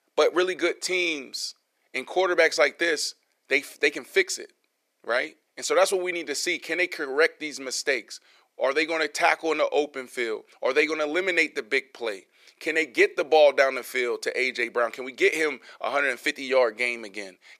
But really good teams and quarterbacks like this, they, they can fix it, right? And so that's what we need to see. Can they correct these mistakes? Are they going to tackle in the open field? Are they going to eliminate the big play? can they get the ball down the field to AJ Brown? Can we get him a 150-yard game again?